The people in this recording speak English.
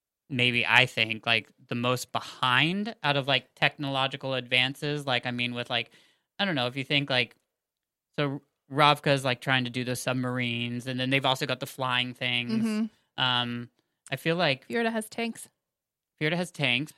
maybe I think like the most behind out of like technological advances. Like I mean with like I don't know if you think like so Ravka's like trying to do the submarines and then they've also got the flying things. Mm-hmm. Um I feel like Fiorda has tanks. Fiorda has tanks,